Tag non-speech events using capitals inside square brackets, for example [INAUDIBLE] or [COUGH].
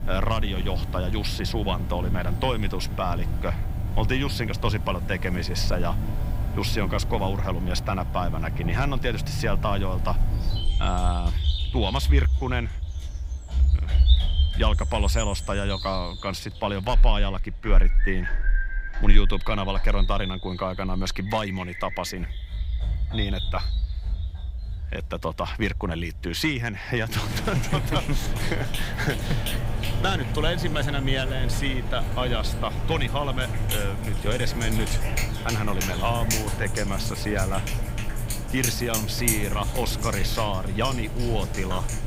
radiojohtaja Jussi Suvanto oli meidän toimituspäällikkö, oltiin Jussin kanssa tosi paljon tekemisissä ja Jussi on kanssa kova urheilumies tänä päivänäkin, niin hän on tietysti sieltä ajoilta äh, Tuomas Virkkunen, äh, jalkapalloselostaja, joka kanssa sit paljon vapaa-ajallakin pyörittiin, mun YouTube-kanavalla kerron tarinan, kuinka aikanaan myöskin vaimoni tapasin niin, että että tota, Virkkunen liittyy siihen. Ja Nämä tuota, tuota. [TRI] [TRI] nyt tulee ensimmäisenä mieleen siitä ajasta. Toni Halme, ö, nyt jo edes mennyt. hän oli meillä aamu tekemässä siellä. Kirsi Siira, Oskari Saar, Jani Uotila.